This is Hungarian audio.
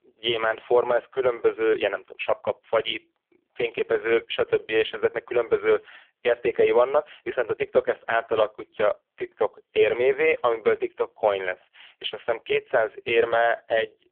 gyémán forma, ez különböző, ilyen ja, nem tudom, sapkap, fagyi, fényképező, stb. és ezeknek különböző értékei vannak, viszont a TikTok ezt átalakítja TikTok érmévé, amiből TikTok coin lesz. És azt hiszem 200 érme egy,